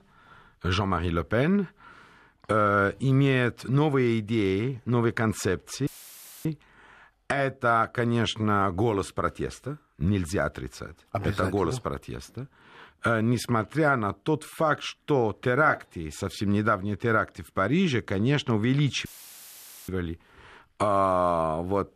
Жо Маги Лопен, имеет новые идеи, новые концепции. Это, конечно, голос протеста, нельзя отрицать. Это голос протеста, несмотря на тот факт, что теракты, совсем недавние теракты в Париже, конечно, увеличивали